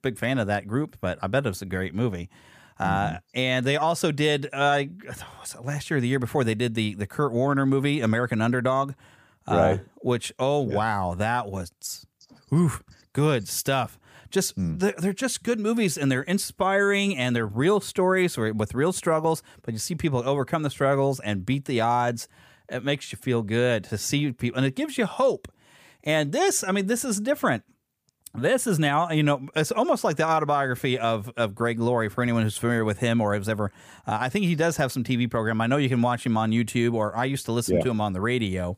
big fan of that group, but I bet it was a great movie. Uh, mm-hmm. And they also did uh, was it last year or the year before they did the, the Kurt Warner movie American Underdog, right. uh, Which oh yeah. wow that was oof, good stuff. Just mm. they're, they're just good movies and they're inspiring and they're real stories with real struggles. But you see people overcome the struggles and beat the odds. It makes you feel good to see people, and it gives you hope. And this, I mean, this is different. This is now, you know, it's almost like the autobiography of of Greg Laurie for anyone who's familiar with him or has ever. Uh, I think he does have some TV program. I know you can watch him on YouTube, or I used to listen yeah. to him on the radio. Uh,